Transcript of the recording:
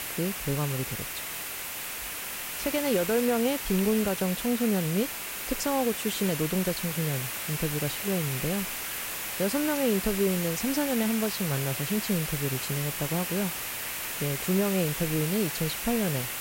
그 결과물이 되겠죠. 책에는 8명의 빈곤가정 청소년 및 특성화고 출신의 노동자 청소년 인터뷰가 실려 있는데요. 6명의 인터뷰인은 3, 4년에 한 번씩 만나서 심층 인터뷰를 진행했다고 하고요. 이제 2명의 인터뷰인은 2018년에